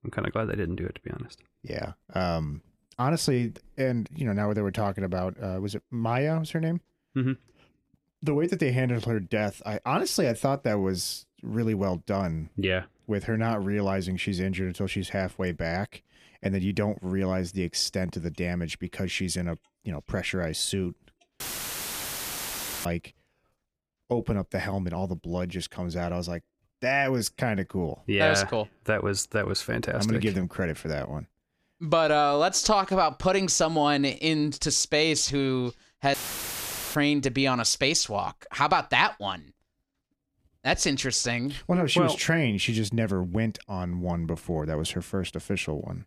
I'm kind of glad they didn't do it to be honest. Yeah. Um Honestly, and you know now what they were talking about. Uh, was it Maya? Was her name? Mm-hmm. The way that they handled her death, I honestly I thought that was really well done. Yeah, with her not realizing she's injured until she's halfway back, and then you don't realize the extent of the damage because she's in a you know pressurized suit. like open up the helmet, all the blood just comes out. I was like, that was kind of cool. Yeah, that was cool. That was that was fantastic. I'm gonna give them credit for that one. But uh, let's talk about putting someone into space who has trained to be on a spacewalk. How about that one? That's interesting. Well, no, she well, was trained. She just never went on one before. That was her first official one.